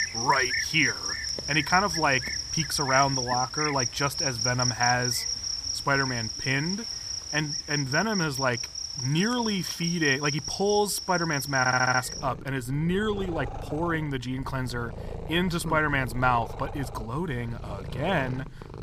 right here. And he kind of like peeks around the locker, like just as Venom has Spider-Man pinned. And and Venom is like nearly feeding, like he pulls Spider-Man's mask up and is nearly like pouring the gene cleanser into Spider-Man's mm-hmm. mouth, but is gloating again